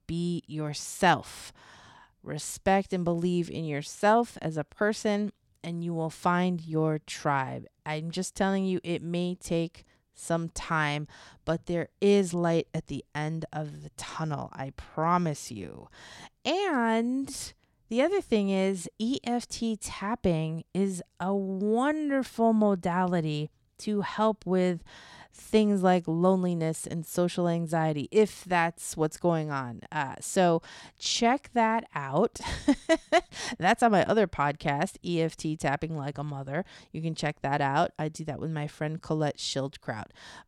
be yourself. Respect and believe in yourself as a person, and you will find your tribe. I'm just telling you, it may take some time, but there is light at the end of the tunnel. I promise you. And the other thing is, EFT tapping is a wonderful modality. To help with things like loneliness and social anxiety, if that's what's going on. Uh, so, check that out. that's on my other podcast, EFT Tapping Like a Mother. You can check that out. I do that with my friend Colette Schildkraut.